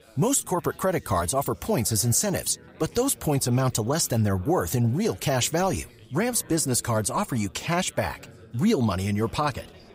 Most corporate credit cards offer points as incentives, but those points amount to less than their worth in real cash value. Ramp's business cards offer you cash back, real money in your pocket.